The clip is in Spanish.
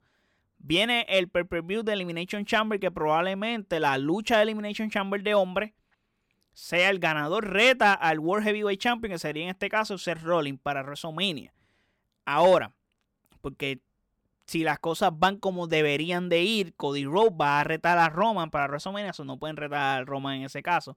Viene el Pre-view de Elimination Chamber. Que probablemente la lucha de Elimination Chamber de hombre. Sea el ganador reta al World Heavyweight Champion. Que sería en este caso Seth Rollins para WrestleMania. Ahora. Porque si las cosas van como deberían de ir. Cody Rhodes va a retar a Roman para WrestleMania. O sea no pueden retar a Roman en ese caso.